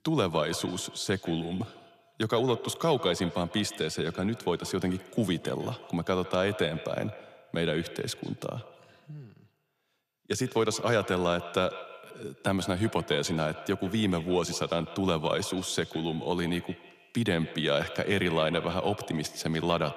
tulevaisuussekulum, joka ulottuisi kaukaisimpaan pisteeseen, joka nyt voitaisiin jotenkin kuvitella, kun me katsotaan eteenpäin meidän yhteiskuntaa. Hmm. Ja sitten voitaisiin ajatella, että tämmöisenä hypoteesina, että joku viime vuosisadan tulevaisuussekulum oli niinku pidempi ja ehkä erilainen, vähän optimistisemmin